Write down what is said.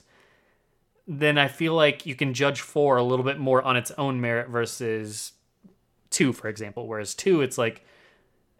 then i feel like you can judge 4 a little bit more on its own merit versus 2 for example whereas 2 it's like